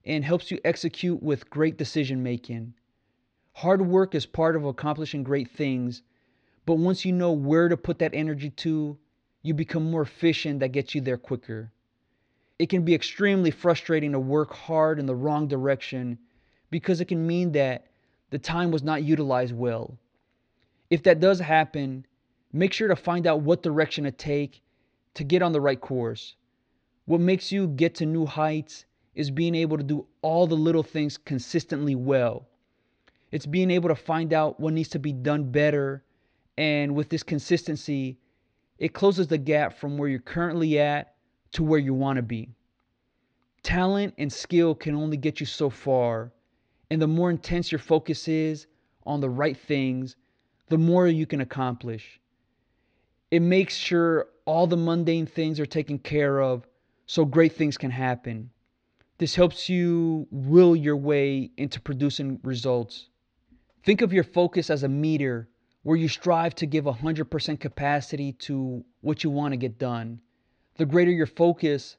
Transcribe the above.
and helps you execute with great decision making hard work is part of accomplishing great things but once you know where to put that energy to you become more efficient that gets you there quicker it can be extremely frustrating to work hard in the wrong direction because it can mean that the time was not utilized well if that does happen, make sure to find out what direction to take to get on the right course. What makes you get to new heights is being able to do all the little things consistently well. It's being able to find out what needs to be done better. And with this consistency, it closes the gap from where you're currently at to where you want to be. Talent and skill can only get you so far. And the more intense your focus is on the right things, the more you can accomplish. It makes sure all the mundane things are taken care of so great things can happen. This helps you will your way into producing results. Think of your focus as a meter where you strive to give 100% capacity to what you want to get done. The greater your focus,